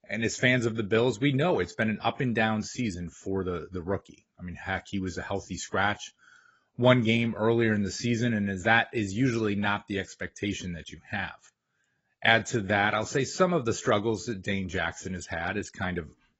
And as fans of the Bills, we know it's been an up and down season for the the rookie. I mean, heck, he was a healthy scratch one game earlier in the season, and as that is usually not the expectation that you have. Add to that, I'll say some of the struggles that Dane Jackson has had has kind of